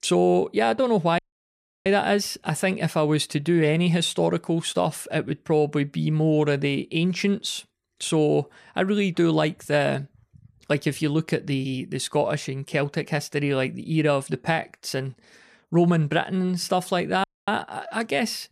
So yeah, I don't know why that is. I think if I was to do any historical stuff, it would probably be more of the ancients. So I really do like the like if you look at the the Scottish and Celtic history like the era of the Picts and Roman Britain and stuff like that I guess